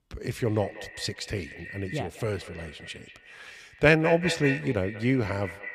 if you're not 16 and it's yeah. your first relationship then obviously you know you have